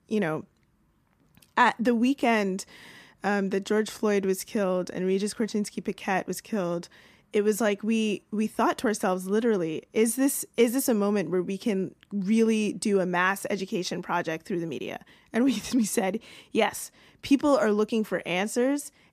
you know at the weekend um, that george floyd was killed and regis korchinski piquette was killed it was like we we thought to ourselves literally is this is this a moment where we can really do a mass education project through the media and we, we said yes people are looking for answers